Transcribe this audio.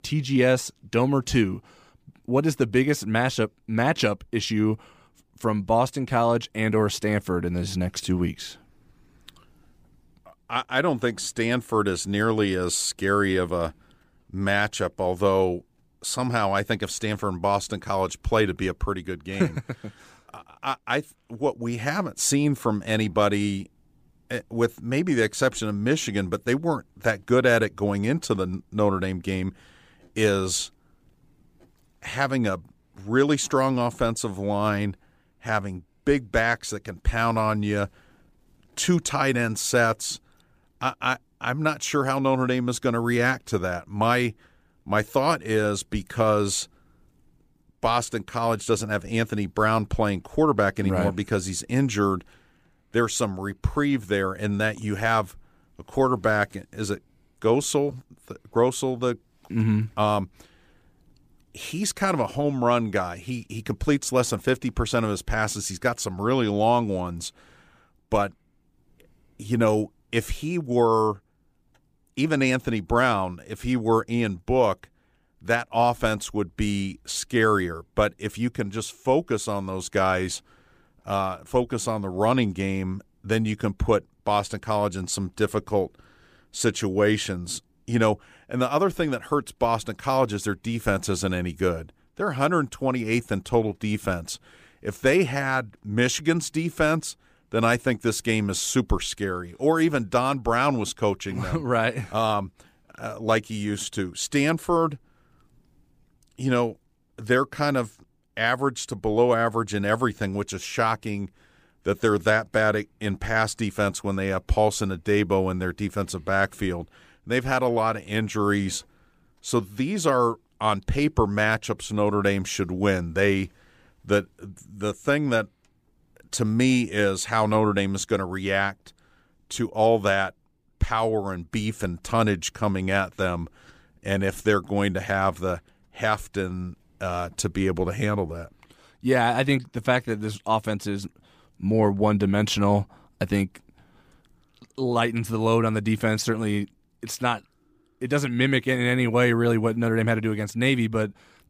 tgs domer 2 what is the biggest mashup, matchup issue from boston college and or stanford in these next two weeks I, I don't think stanford is nearly as scary of a matchup although somehow I think of Stanford and Boston College play to be a pretty good game I, I what we haven't seen from anybody with maybe the exception of Michigan but they weren't that good at it going into the Notre Dame game is having a really strong offensive line having big backs that can pound on you two tight end sets I I I'm not sure how Notre Dame is going to react to that. My, my thought is because Boston College doesn't have Anthony Brown playing quarterback anymore right. because he's injured. There's some reprieve there in that you have a quarterback. Is it Gosel, Grosel? The, Grossel, the mm-hmm. um, he's kind of a home run guy. He he completes less than fifty percent of his passes. He's got some really long ones, but you know if he were even anthony brown if he were in book that offense would be scarier but if you can just focus on those guys uh, focus on the running game then you can put boston college in some difficult situations you know and the other thing that hurts boston college is their defense isn't any good they're 128th in total defense if they had michigan's defense then I think this game is super scary. Or even Don Brown was coaching them, right? Um, uh, like he used to. Stanford, you know, they're kind of average to below average in everything, which is shocking that they're that bad in pass defense when they have Paulson and debo in their defensive backfield. They've had a lot of injuries, so these are on paper matchups. Notre Dame should win. They the the thing that to me is how Notre Dame is gonna to react to all that power and beef and tonnage coming at them and if they're going to have the heft uh to be able to handle that. Yeah, I think the fact that this offense is more one dimensional, I think lightens the load on the defense. Certainly it's not it doesn't mimic it in any way really what Notre Dame had to do against Navy, but